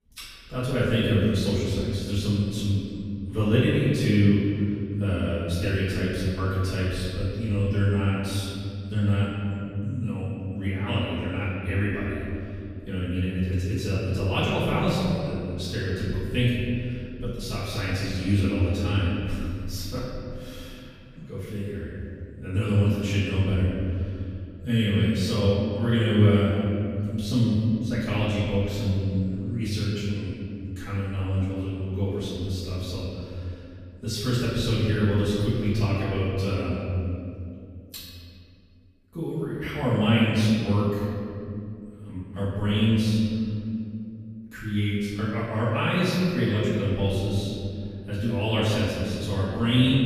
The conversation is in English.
That's what I think of the social sciences. There's some, some validity to uh, stereotypes and archetypes, but you know they're not they're not you know, reality. They're not everybody. You know what I mean? It, it's it's a it's a logical fallacy, the, the stereotypical thinking. But the soft sciences use it all the time. so go figure. And they're the ones that should know better. Anyway, so we're gonna uh, from some psychology books and research and. Common knowledge. We'll we'll go over some of this stuff. So, this first episode here, we'll just quickly talk about um, go over here. how our minds work. Um, our brains create our, our our eyes create electrical impulses, as do all our senses. So, our brain